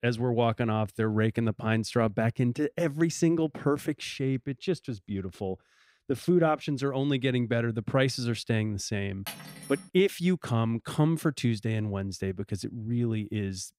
As we're walking off, they're raking the pine straw back into every single perfect shape. It just was beautiful. The food options are only getting better, the prices are staying the same. But if you come, come for Tuesday and Wednesday because it really is